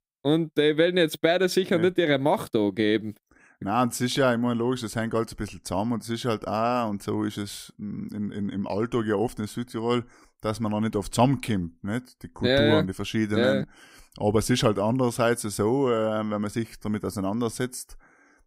und die werden jetzt beide sicher nee. nicht ihre Macht angeben. Nein, es ist ja immer logisch, es hängt halt ein bisschen zusammen, und es ist halt auch, und so ist es in, in, im Alltag ja oft in Südtirol, dass man auch nicht oft zusammenkommt, nicht? Die Kultur ja. und die verschiedenen. Ja. Aber es ist halt andererseits so, wenn man sich damit auseinandersetzt,